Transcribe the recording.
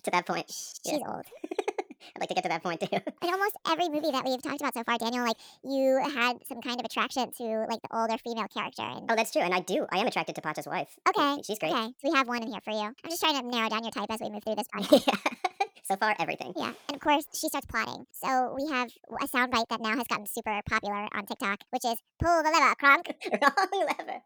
to that point. She's yeah. old. I'd like to get to that point too. In almost every movie that we've talked about so far, Daniel, like you had some kind of attraction to like the older female character. And in- oh, that's true. And I do I am attracted to Pacha's wife. Okay. And she's great. Okay. So we have one in here for you. I'm just trying to narrow down your type as we move through this podcast. Yeah. so far, everything. Yeah. And of course, she starts plotting. So we have a soundbite that now has gotten super popular on tiktok which is pull the lever cronk wrong lever